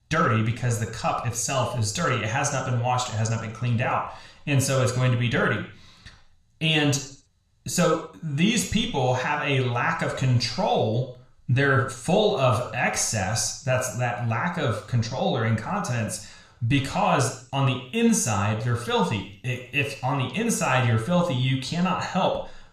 dirty because the cup itself is dirty it has not been washed it has not been cleaned out and so it's going to be dirty and so these people have a lack of control they're full of excess, that's that lack of control or incontinence, because on the inside they're filthy. If on the inside you're filthy, you cannot help